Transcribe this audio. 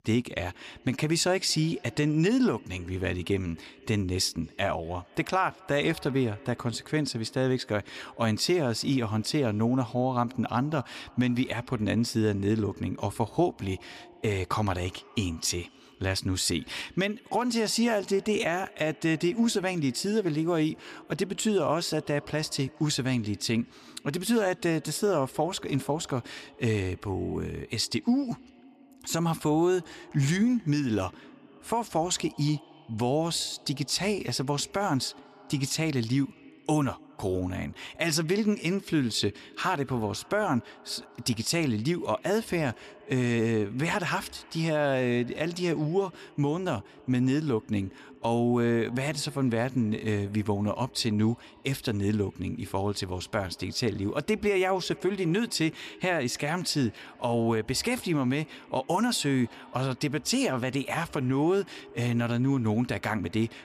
det ikke er. Men kan vi så ikke sige, at den nedlukning, vi har været igennem, den næsten er over? Det er klart, der er der er konsekvenser, vi stadigvæk skal orientere os i og håndtere nogle af hårdere ramt end andre, men vi er på den anden side af nedlukning, og forhåbentlig øh, kommer der ikke en til. Lad os nu se. Men grund til, at jeg siger alt det, det er, at det er usædvanlige tider, vi ligger i, og det betyder også, at der er plads til usædvanlige ting. Og det betyder, at der sidder en forsker på SDU, som har fået lynmidler for at forske i vores digitale, altså vores børns digitale liv under. Corona'en. Altså hvilken indflydelse har det på vores børns digitale liv og adfærd? Hvad har det haft de her alle de her uger, måneder med nedlukning? Og hvad er det så for en verden vi vågner op til nu efter nedlukning i forhold til vores børns digitale liv? Og det bliver jeg jo selvfølgelig nødt til her i skærmtid at beskæftige mig med og undersøge og debattere hvad det er for noget når der nu er nogen der er i gang med det.